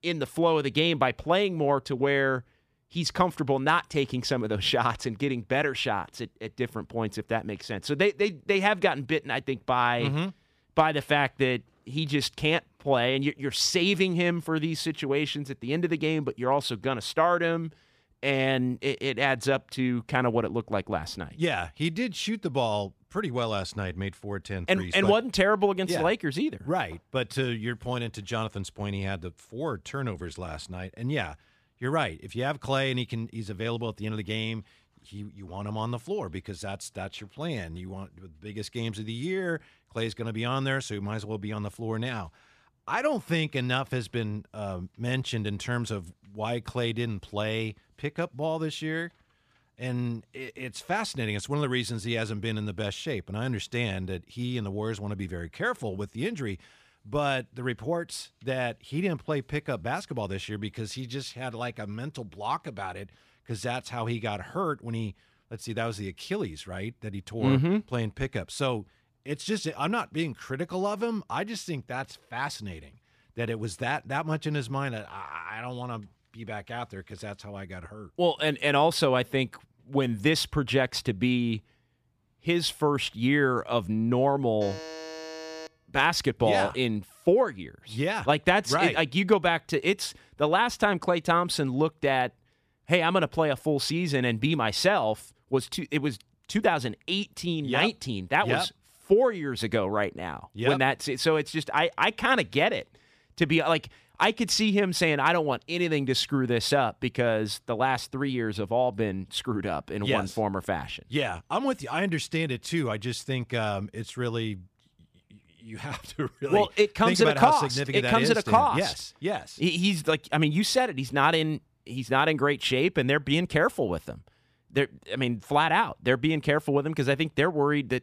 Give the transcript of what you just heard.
in the flow of the game by playing more to where. He's comfortable not taking some of those shots and getting better shots at, at different points, if that makes sense. So they they they have gotten bitten, I think, by mm-hmm. by the fact that he just can't play. And you're, you're saving him for these situations at the end of the game, but you're also going to start him, and it, it adds up to kind of what it looked like last night. Yeah, he did shoot the ball pretty well last night. Made 4-10 threes. and, and but, wasn't terrible against yeah, the Lakers either. Right, but to your point and to Jonathan's point, he had the four turnovers last night, and yeah. You're right. If you have Clay and he can, he's available at the end of the game. He, you want him on the floor because that's that's your plan. You want with the biggest games of the year. Clay's going to be on there, so he might as well be on the floor now. I don't think enough has been uh, mentioned in terms of why Clay didn't play pickup ball this year, and it, it's fascinating. It's one of the reasons he hasn't been in the best shape. And I understand that he and the Warriors want to be very careful with the injury but the reports that he didn't play pickup basketball this year because he just had like a mental block about it because that's how he got hurt when he let's see that was the achilles right that he tore mm-hmm. playing pickup so it's just i'm not being critical of him i just think that's fascinating that it was that that much in his mind that i, I don't want to be back out there because that's how i got hurt well and and also i think when this projects to be his first year of normal Basketball yeah. in four years, yeah. Like that's right. it, like you go back to it's the last time Clay Thompson looked at. Hey, I'm going to play a full season and be myself. Was to It was 2018, yep. 19. That yep. was four years ago. Right now, yep. when that's so, it's just I. I kind of get it to be like I could see him saying, "I don't want anything to screw this up because the last three years have all been screwed up in yes. one form or fashion." Yeah, I'm with you. I understand it too. I just think um it's really you have to really well it comes think at a cost it comes at a cost yes yes he's like i mean you said it he's not in he's not in great shape and they're being careful with him they i mean flat out they're being careful with him cuz i think they're worried that,